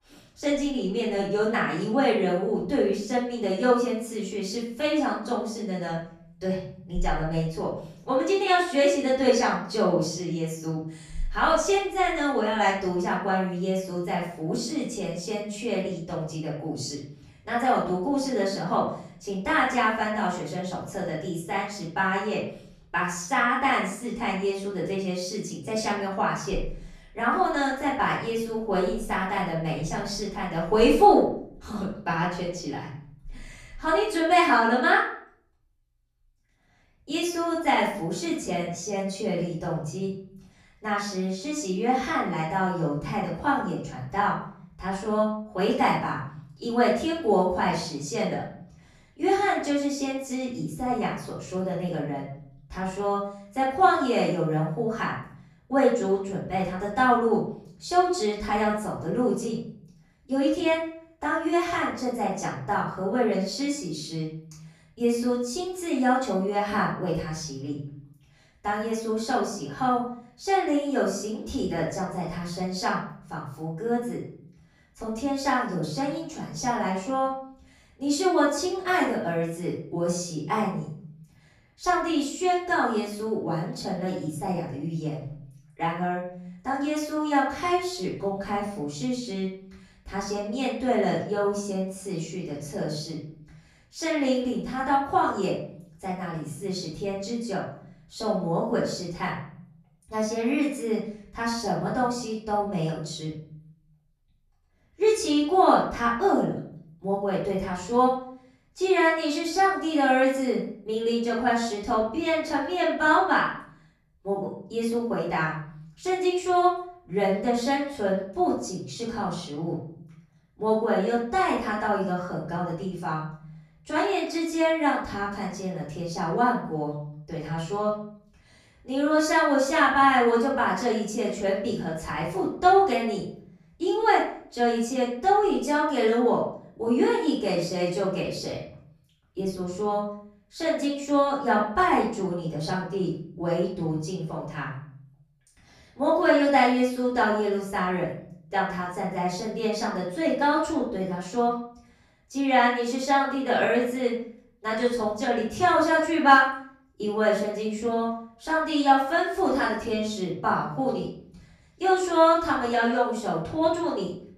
圣经里面呢有哪一位人物对于生命的优先次序是非常重视的呢？对你讲的没错，我们今天要学习的对象就是耶稣。好，现在呢，我要来读一下关于耶稣在服侍前先确立动机的故事。那在我读故事的时候，请大家翻到学生手册的第三十八页，把撒旦试探耶稣的这些事情在下面划线，然后呢，再把耶稣回应撒旦的每一项试探的回复，呵呵把它圈起来。好，你准备好了吗？耶稣在服侍前先确立动机。那时，施洗约翰来到犹太的旷野传道，他说：“悔改吧。”因为天国快实现了，约翰就是先知以赛亚所说的那个人。他说，在旷野有人呼喊，为主准备他的道路，修直他要走的路径。有一天，当约翰正在讲道和为人施洗时，耶稣亲自要求约翰为他洗礼。当耶稣受洗后，圣灵有形体的降在他身上，仿佛鸽子。从天上有声音传下来说：“你是我亲爱的儿子，我喜爱你。”上帝宣告耶稣完成了以赛亚的预言。然而，当耶稣要开始公开服侍时，他先面对了优先次序的测试。圣灵领他到旷野，在那里四十天之久受魔鬼试探。那些日子，他什么东西都没有吃。日期一过，他饿了。魔鬼对他说：“既然你是上帝的儿子，命令这块石头变成面包吧。”魔耶稣回答：“圣经说，人的生存不仅是靠食物。”魔鬼又带他到一个很高的地方，转眼之间让他看见了天下万国，对他说：“你若向我下拜，我就把这一切权柄和财富都给你，因为。”这一切都已交给了我，我愿意给谁就给谁。耶稣说：“圣经说要拜主你的上帝，唯独敬奉他。”魔鬼又带耶稣到耶路撒冷，让他站在圣殿上的最高处，对他说：“既然你是上帝的儿子，那就从这里跳下去吧，因为圣经说上帝要吩咐他的天使保护你，又说他们要用手托住你。”